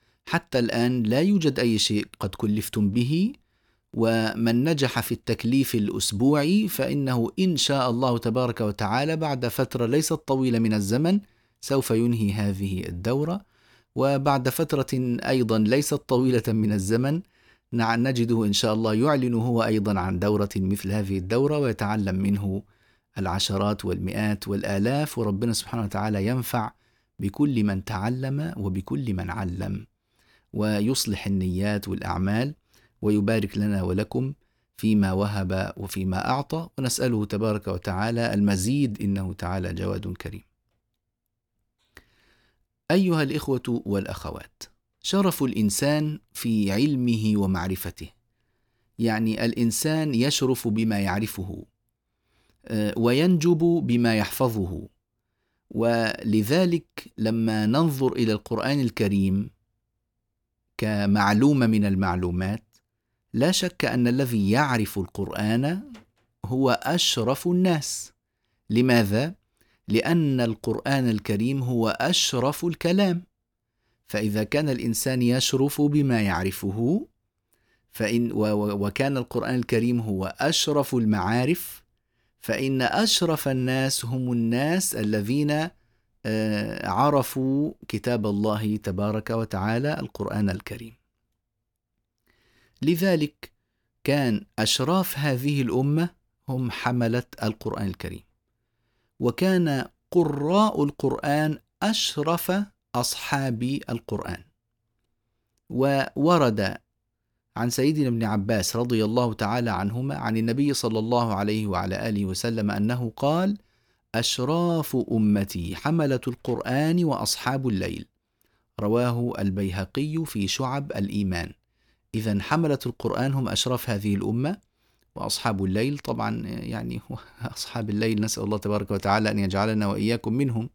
حتى الآن لا يوجد أي شيء قد كلفتم به ومن نجح في التكليف الأسبوعي فإنه إن شاء الله تبارك وتعالى بعد فترة ليست طويلة من الزمن سوف ينهي هذه الدورة وبعد فترة أيضا ليست طويلة من الزمن نعم نجده إن شاء الله يعلن هو أيضا عن دورة مثل هذه الدورة ويتعلم منه العشرات والمئات والالاف وربنا سبحانه وتعالى ينفع بكل من تعلم وبكل من علم ويصلح النيات والاعمال ويبارك لنا ولكم فيما وهب وفيما اعطى ونساله تبارك وتعالى المزيد انه تعالى جواد كريم. ايها الاخوه والاخوات شرف الانسان في علمه ومعرفته يعني الانسان يشرف بما يعرفه وينجب بما يحفظه، ولذلك لما ننظر إلى القرآن الكريم كمعلومة من المعلومات، لا شك أن الذي يعرف القرآن هو أشرف الناس، لماذا؟ لأن القرآن الكريم هو أشرف الكلام، فإذا كان الإنسان يشرف بما يعرفه، فإن وكان القرآن الكريم هو أشرف المعارف فإن أشرف الناس هم الناس الذين عرفوا كتاب الله تبارك وتعالى القرآن الكريم. لذلك كان أشراف هذه الأمة هم حملة القرآن الكريم. وكان قراء القرآن أشرف أصحاب القرآن. وورد عن سيدنا ابن عباس رضي الله تعالى عنهما، عن النبي صلى الله عليه وعلى آله وسلم انه قال: أشراف أمتي حملة القرآن وأصحاب الليل. رواه البيهقي في شعب الإيمان. إذا حملة القرآن هم أشراف هذه الأمة وأصحاب الليل، طبعا يعني أصحاب الليل نسأل الله تبارك وتعالى أن يجعلنا وإياكم منهم